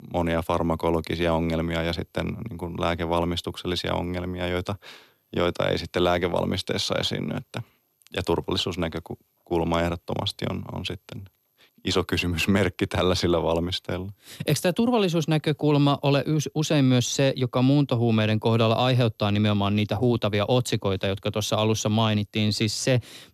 monia farmakologisia ongelmia ja sitten niin kuin lääkevalmistuksellisia ongelmia, joita, joita ei sitten lääkevalmisteessa esiinny. Että, ja turvallisuusnäkökulma ehdottomasti on, on sitten Iso kysymysmerkki tällaisilla valmisteilla. Eikö tämä turvallisuusnäkökulma ole usein myös se, joka muuntohuumeiden kohdalla aiheuttaa nimenomaan niitä huutavia otsikoita, jotka tuossa alussa mainittiin. Siis se,